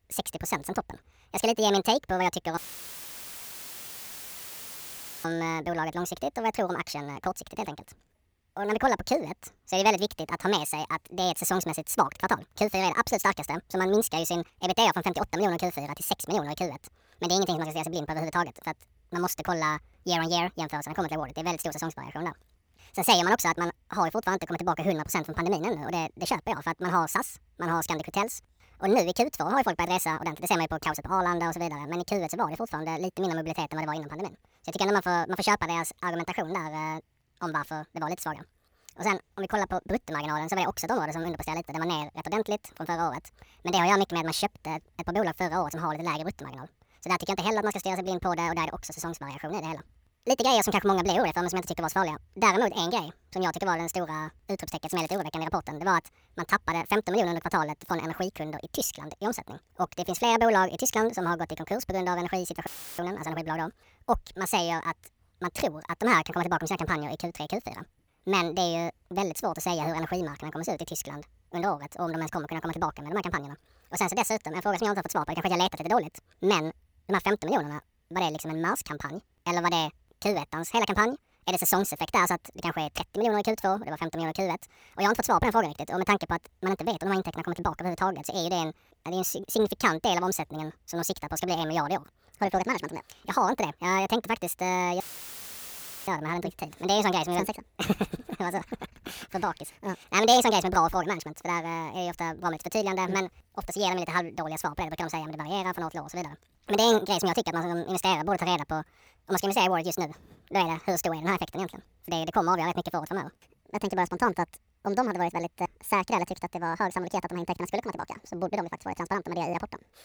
60 procent sedan toppen. Jag ska lite ge min take på vad jag tycker om bolaget långsiktigt och vad jag tror om aktien kortsiktigt helt enkelt. Och när vi kollar på Q1 så är det väldigt viktigt att ha med sig att det är ett säsongsmässigt svagt kvartal. Q4 är det absolut starkaste, så man minskar ju sin ebitda från 58 miljoner i Q4 till 6 miljoner i Q1. Men det är ingenting som man ska stirra sig blind på överhuvudtaget för att man måste kolla year-on-year jämförelserna kommer till award. Det är väldigt stor säsongsvariation där. Sen säger man också att man har ju fortfarande inte kommit tillbaka 100% från pandemin ännu och det, det köper jag för att man har SAS, man har Scandic Hotels och nu i Q2 har ju folk börjat resa ordentligt. Det ser man ju på kaoset på Arlanda och så vidare. Men i Q1 så var det fortfarande lite mindre mobilitet än vad det var innan pandemin. Så jag tycker ändå man får, man får köpa deras argumentation där eh, om varför det var lite svagare. Och sen om vi kollar på bruttomarginalen så var det också ett område som underpresterade lite. Det var ner rätt ordentligt från förra året. Men det har att göra mycket med att man köpte ett par bolag förra året som har lite lägre bruttomarginal. Så där tycker jag inte heller att man ska stirra sig blind på det och där är det också säsongsvariation i det hela. Lite grejer som kanske många blir oroliga för men som jag inte tycker var så farliga. Däremot en grej som jag tycker var det stora utropstecket som är lite oroväckande i rapporten. Det var att man tappade 15 miljoner under kvartalet från energikunder i Tyskland i omsättning. Och det finns flera bolag i Tyskland som har gått i konkurs på grund av energisituationen, alltså energibolag då. Och man säger att man tror att de här kan komma tillbaka med sina kampanjer i Q3 Q4. Men det är ju väldigt svårt att säga hur energimarknaden kommer att se ut i Tyskland under året och om de ens kommer kunna komma tillbaka med de här kampanjerna. Och sen så dessutom en fråga som jag inte har fått svar på. Det kanske är att jag letat lite dåligt, men de här 15 miljonerna, var det liksom en Mars-kampanj? eller var det q hela kampanj? Är det säsongseffekt där så att det kanske är 30 miljoner i Q2 och det var 15 miljoner Q1? Och jag har inte fått svar på den frågan riktigt. Och med tanke på att man inte vet om de här intäkterna kommer tillbaka överhuvudtaget så är ju det en, det är en signifikant del av omsättningen som de siktar på ska bli en miljard i år. Har du frågat management om det? Jag har inte det. Jag, jag tänkte faktiskt uh, göra det men hade inte mm. riktigt tid. Men det är en sån grej som... Spannsexa? Det var så. För bakis. Det är en sån grej som är bra att fråga management. För där uh, är det ju ofta bra med lite förtydligande. Mm. Men ofta så ger de lite halvdåliga svar på det. Det brukar de säga, men det varierar från år till år och så vidare. Men det är en grej som jag tycker att man som investerare borde ta reda på. Om man ska investera i året just nu, då är det hur stor är den här effekten egentligen? För det, det kommer avgöra rätt mycket för året framöver. Jag tänker bara spontant att om de hade varit väldigt säkra eller tyckt att det var hög sannolikhet att de här intäkterna skulle komma tillbaka, så borde de ju faktiskt varit transparenta med det i rapporten.